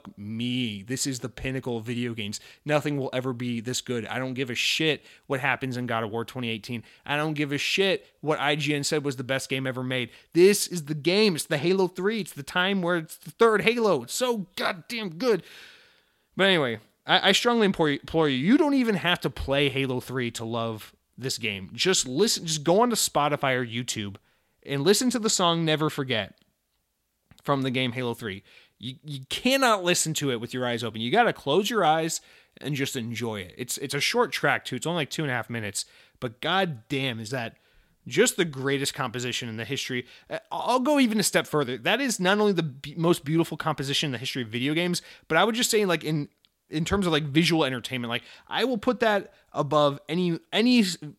me. This is the pinnacle of video games. Nothing will ever be this good. I don't give a shit what happens in God of War 2018. I don't give a shit what IGN said was the best game ever made. This is the game. It's the Halo 3. It's the time where it's the third Halo. It's so goddamn good. But anyway, I, I strongly implore you. You don't even have to play Halo 3 to love this game. Just listen, just go onto Spotify or YouTube. And listen to the song "Never Forget" from the game Halo Three. You, you cannot listen to it with your eyes open. You got to close your eyes and just enjoy it. It's it's a short track too. It's only like two and a half minutes. But goddamn, is that just the greatest composition in the history? I'll go even a step further. That is not only the b- most beautiful composition in the history of video games, but I would just say, like in in terms of like visual entertainment, like I will put that above any any.